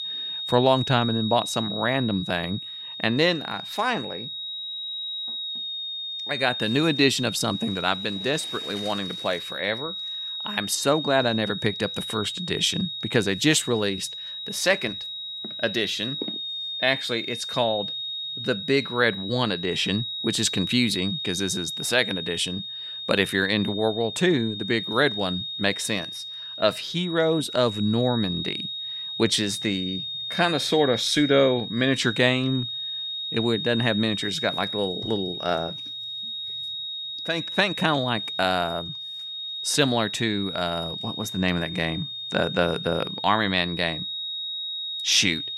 for a long time and then bought some random thing and then I finally i got the new edition of something that i've been desperately wanting to play forever i'm so glad i never picked up the first edition because they just released the second edition actually it's called the Big Red One edition, which is confusing because this is the second edition. But if you're into World War II, the Big Red One makes sense. Of Heroes of Normandy, which is the kind of sort of pseudo miniature game. It doesn't have miniatures, it's got like little little uh think think kinda like uh similar to uh what was the name of that game? The the the army man game. Shoot,